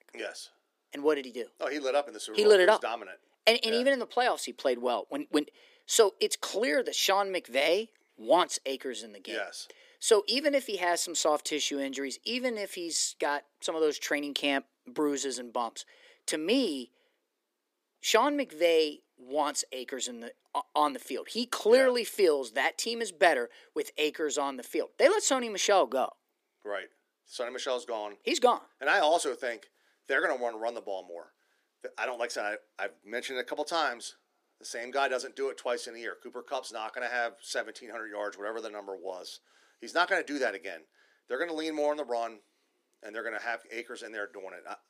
Yes. And what did he do? Oh, he lit up in the Super he Bowl. He lit it and up he was dominant. And, and yeah. even in the playoffs, he played well. When when so it's clear that Sean McVay. Wants Acres in the game. Yes. So even if he has some soft tissue injuries, even if he's got some of those training camp bruises and bumps, to me, Sean McVay wants Akers the, on the field. He clearly yeah. feels that team is better with Acres on the field. They let Sony Michelle go. Right. Sony Michelle's gone. He's gone. And I also think they're going to want to run the ball more. I don't like, I've mentioned it a couple times. The same guy doesn't do it twice in a year. Cooper Cup's not going to have seventeen hundred yards, whatever the number was. He's not going to do that again. They're going to lean more on the run, and they're going to have Acres in there doing it. I,